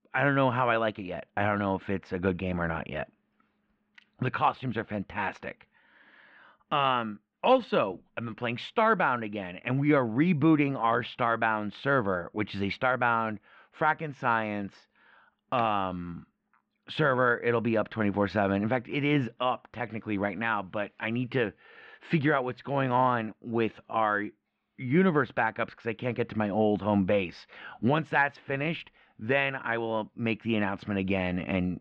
I don't know how I like it yet I don't know if it's a good game or not yet the costumes are fantastic um also, I've been playing Starbound again, and we are rebooting our Starbound server, which is a Starbound frackin' science um Server, it'll be up twenty four seven. In fact, it is up technically right now, but I need to figure out what's going on with our universe backups because I can't get to my old home base. Once that's finished, then I will make the announcement again, and